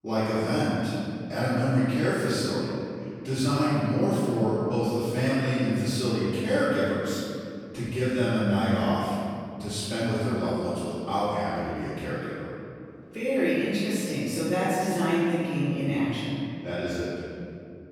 like event at a memory care facility designed more for both the family and facility caregivers to give them a night off to spend with their loved ones without having to be a caregiver. Very interesting. So that's design thinking in action. That is it.